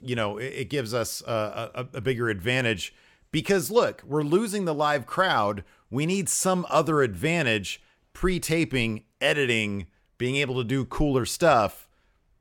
you know, it gives us a, a, a bigger advantage because look, we're losing the live crowd. We need some other advantage pre taping, editing, being able to do cooler stuff